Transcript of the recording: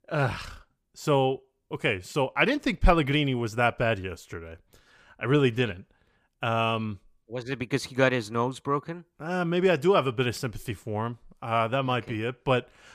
uh, so, okay. So, I didn't think Pellegrini was that bad yesterday. I really didn't. Um, was it because he got his nose broken? Uh, maybe I do have a bit of sympathy for him. Uh, that might okay. be it. But